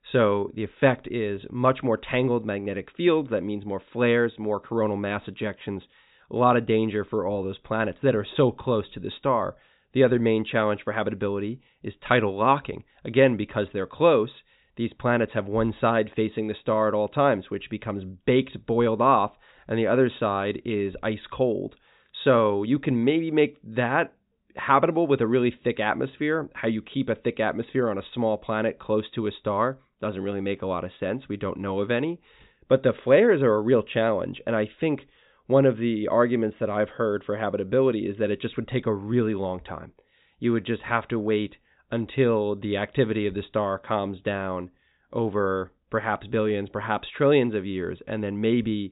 So the effect is much more tangled magnetic fields. That means more flares, more coronal mass ejections, a lot of danger for all those planets that are so close to the star. The other main challenge for habitability is tidal locking. Again, because they're close, these planets have one side facing the star at all times, which becomes baked, boiled off, and the other side is ice cold. So, you can maybe make that habitable with a really thick atmosphere. How you keep a thick atmosphere on a small planet close to a star doesn't really make a lot of sense. We don't know of any. But the flares are a real challenge. And I think one of the arguments that I've heard for habitability is that it just would take a really long time. You would just have to wait until the activity of the star calms down over perhaps billions, perhaps trillions of years, and then maybe